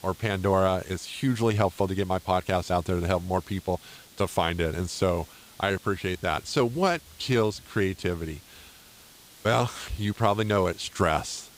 or Pandora, it's hugely helpful to get my podcast out there to help more people to find it. And so I appreciate that. So what kills creativity? Well, you probably know it, stress,